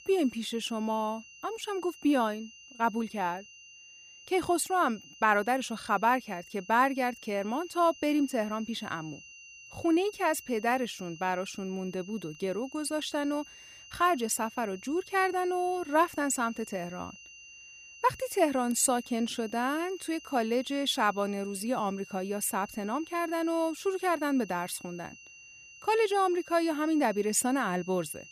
بیایم پیش شما اموش هم گفت بیاین قبول کرد که خسرو هم برادرش رو خبر کرد که برگرد کرمان تا بریم تهران پیش امو خونه ای که از پدرشون براشون مونده بود و گرو گذاشتن و خرج سفر رو جور کردن و رفتن سمت تهران وقتی تهران ساکن شدن توی کالج شبانه روزی یا ثبت نام کردن و شروع کردن به درس خوندن کالج آمریکا یا همین دبیرستان البرزه